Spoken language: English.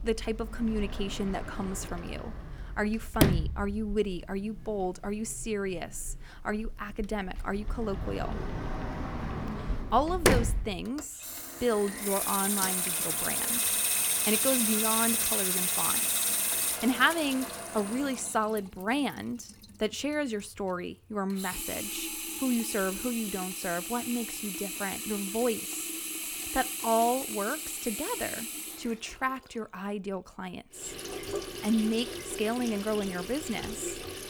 the type of communication that comes from you? Are you funny? Are you witty? Are you bold? Are you serious? Are you academic? Are you colloquial? All of those things build your online digital brand. And it goes beyond colors and fonts. And having a really solid brand that shares your story, your message, who you serve, who you don't serve, what makes you different, your voice, that all works together to attract your ideal clients and make scaling and growing your business